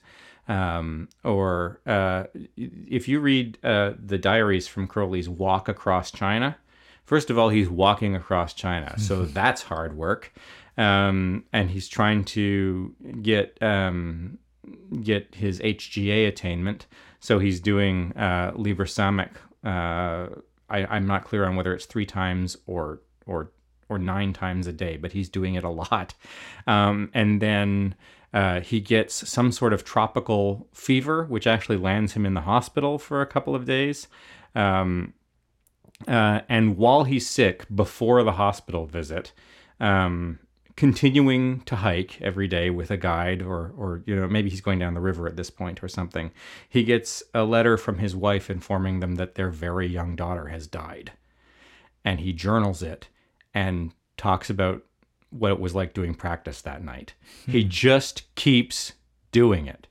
or uh, if you read uh, the diaries from Crowley's walk across China, first of all, he's walking across China, so that's hard work, um, and he's trying to get um, Get his HGA attainment, so he's doing liver Uh, Samik, uh I, I'm not clear on whether it's three times or or or nine times a day, but he's doing it a lot. Um, and then uh, he gets some sort of tropical fever, which actually lands him in the hospital for a couple of days. Um, uh, and while he's sick, before the hospital visit. Um, continuing to hike every day with a guide or or you know maybe he's going down the river at this point or something he gets a letter from his wife informing them that their very young daughter has died and he journals it and talks about what it was like doing practice that night hmm. he just keeps doing it